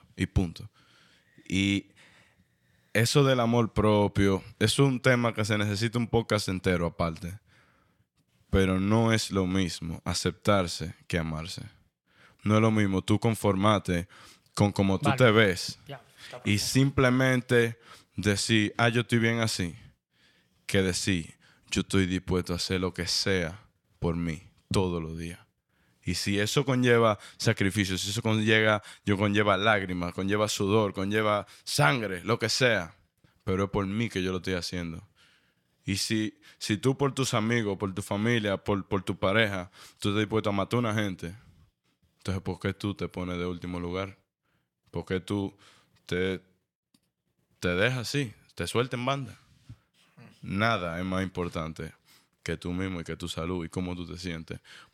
Y punto. Y eso del amor propio es un tema que se necesita un poco entero aparte pero no es lo mismo aceptarse que amarse. No es lo mismo tú conformarte con como tú vale. te ves ya. y simplemente decir, ah yo estoy bien así. Que decir, yo estoy dispuesto a hacer lo que sea por mí todos los días. Y si eso conlleva sacrificios, si eso conlleva yo conlleva lágrimas, conlleva sudor, conlleva sangre, lo que sea, pero es por mí que yo lo estoy haciendo. Y si, si tú por tus amigos, por tu familia, por, por tu pareja, tú te has puesto a matar a una gente, entonces ¿por qué tú te pones de último lugar? ¿Por qué tú te, te dejas así? ¿Te sueltas en banda? Nada es más importante que tú mismo y que tu salud y cómo tú te sientes.